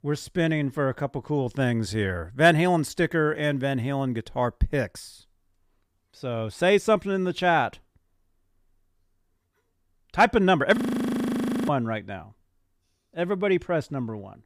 We're spinning for a couple of cool things here. Van Halen sticker and Van Halen guitar picks. So say something in the chat. Type a number. Everybody one right now. Everybody press number one.